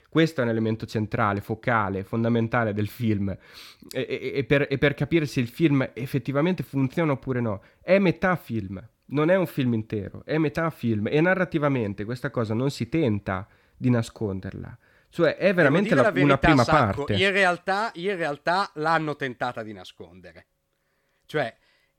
Questo è un elemento centrale, focale, fondamentale del film. E, e, e, per, e per capire se il film effettivamente funziona oppure no, è metà film. Non è un film intero. È metà film. E narrativamente questa cosa non si tenta di nasconderla. Cioè, è veramente la, la verità, una prima sacco. parte. In realtà, in realtà l'hanno tentata di nascondere. Cioè,